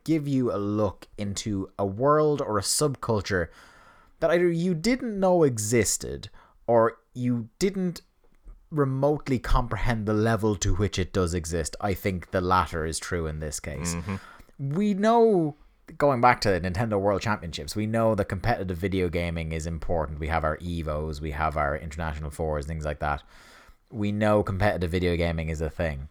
give you a look into a world or a subculture. But either you didn't know existed or you didn't remotely comprehend the level to which it does exist. I think the latter is true in this case. Mm-hmm. We know, going back to the Nintendo World Championships, we know that competitive video gaming is important. We have our EVOs, we have our International Fours, things like that. We know competitive video gaming is a thing